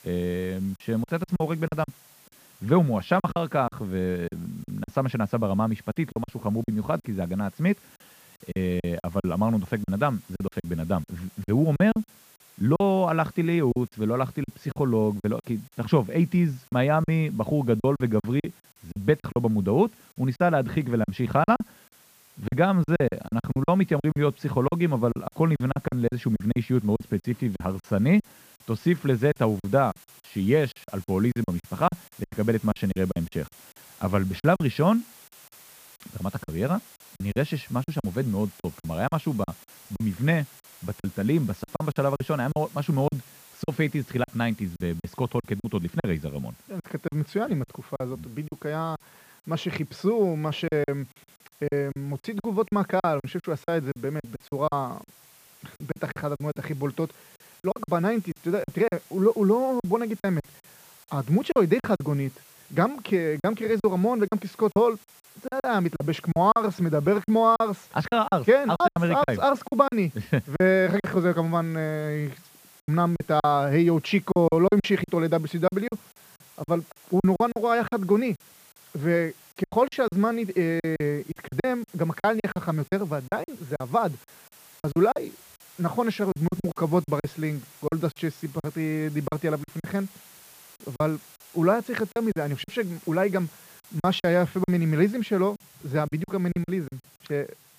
שמוצא את עצמו הורג בן אדם. והוא מואשם אחר כך, ועשה מה שנעשה ברמה המשפטית, לא משהו ח אבל אמרנו דופק בן אדם, זה דופק בן אדם. ו- והוא אומר, לא הלכתי לייעוץ ולא הלכתי לפסיכולוג, ולא... כי תחשוב, אייטיז מיאמי, בחור גדול וגברי, זה בטח לא במודעות. הוא ניסה להדחיק ולהמשיך הלאה. וגם זה, אנחנו לא מתיימרים להיות פסיכולוגים, אבל הכל נבנה כאן לאיזשהו מבנה אישיות מאוד ספציפי והרסני. תוסיף לזה את העובדה שיש אלכוהוליזם במשפחה, ותקבל את מה שנראה בהמשך. אבל בשלב ראשון, ברמת הקריירה, נראה שמשהו שם עובד מאוד טוב. כלומר, היה משהו במבנה, בטלטלים, בשפם בשלב הראשון, היה משהו מאוד סוף סופייטיז, תחילת ניינטיז, בסקוט הול כדמות עוד לפני רייזר רמון. כן, מתכתב מצוין עם התקופה הזאת. בדיוק היה מה שחיפשו, מה שמוציא תגובות מהקהל, ואני חושב שהוא עשה את זה באמת בצורה, בטח אחת הדמויות הכי בולטות. לא רק בניינטיז, תראה, הוא לא, בוא נגיד את האמת, הדמות שלו היא די חדגונית, גם כרייזר רמון וגם כסקוט הול, אתה יודע, מתלבש כמו ארס, מדבר כמו ארס. אשכרה ארס, ארס הוא האמריקאי. כן, ארס, ארס קובאני. ואחר כך חוזר כמובן, אומנם את ה-AO צ'יקו לא המשיך איתו ל-WCW, אבל הוא נורא נורא היה חד גוני. וככל שהזמן התקדם, גם הקהל נהיה חכם יותר, ועדיין זה עבד. אז אולי, נכון, יש דמויות מורכבות בריסלינג, גולדסט שדיברתי עליו לפני כן, אבל אולי צריך יותר מזה, אני חושב שאולי גם... מה שהיה יפה במינימליזם שלו, זה היה בדיוק המינימליזם.